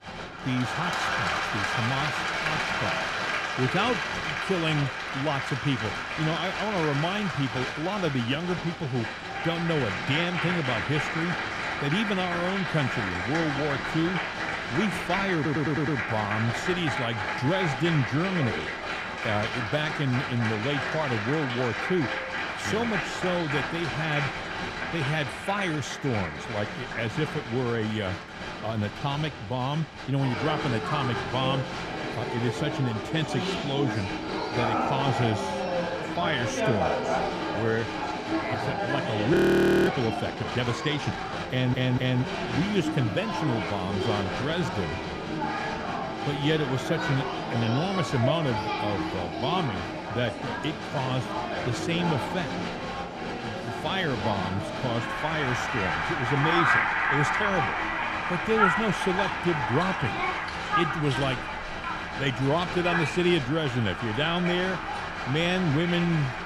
these hot spots, these Hamas hot spots, without killing lots of people. You know, I, I want to remind people, a lot of the younger people who don't know a damn thing about history, that even our own country in World War II, we firebombed cities like Dresden, Germany, uh, back in, in the late part of World War II. So yeah. much so that they had, they had firestorms like as if it were a, uh, an atomic bomb. You know when you drop an atomic bomb, uh, it is such an intense explosion that it causes firestorms where it's a, like a ripple effect of devastation. And we used conventional bombs on Dresden, but yet it was such an, an enormous amount of, of uh, bombing that uh, it caused the same effect fire bombs caused firestorms it was amazing it was terrible but there was no selective dropping it was like they dropped it on the city of dresden if you're down there men women